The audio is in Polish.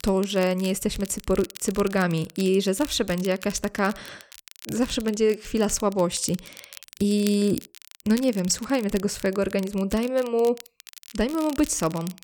to, że nie jesteśmy cyborgami i że zawsze będzie jakaś taka zawsze będzie chwila słabości i no nie wiem słuchajmy tego swojego organizmu dajmy mu dajmy mu być sobą